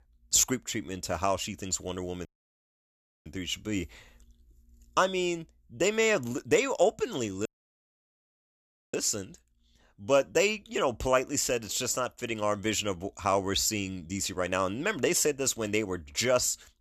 script treatment to how she thinks Wonder Woman 3 should be, I mean, they may have they openly listened, but they, you know politely said it's just not fitting our vision of how we're seeing DC right now. And remember, they said this when they were just